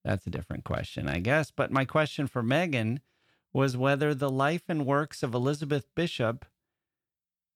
that's a different question, I guess. But my question for Megan was whether the life and works of Elizabeth Bishop